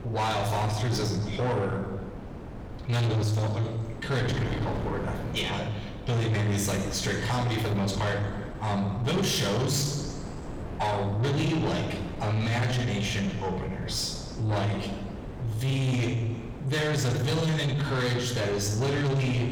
While Foster's isn't horror, none of those felt courage could be called horror, definitely. Yeah. But Billy and Mandy is like straight comedy for the most part. Um, those shows are really like imagination openers. Like the there is a villain in Courage that is literally